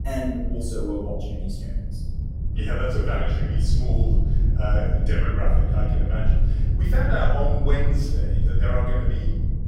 and also we're watching these hearings yeah, that's a vanishingly small uh, demographic, i can imagine. we found out on wednesday that there are going to be